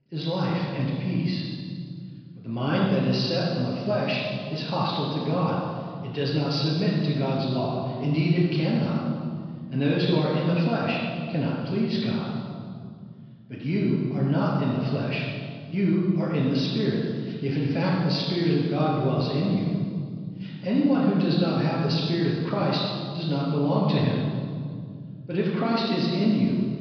is life and peace. For the mind that is set on the flesh is hostile to God. It does not submit to God's law. Indeed, it cannot. And those who are in the flesh cannot please God. But you are not in the flesh. You are in the Spirit, if in fact the Spirit of God dwells in you. Anyone who does not have the Spirit of Christ does not belong to him. But if Christ is in you,